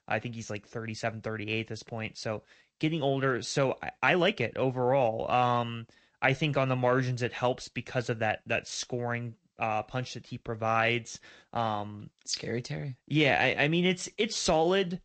I think he's like 37, 38 at this point. So getting older. So I, I like it overall. Um I think on the margins it helps because of that that scoring. Uh, punch that he provides. Um scary Terry. Yeah, I, I mean it's it's solid